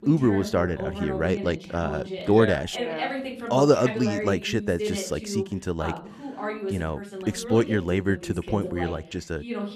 Uber was started out here, right? Like uh, DoorDash, yeah, yeah, all the ugly like shit that's just like seeking to like, you know, exploit your labor to the point where you're like just a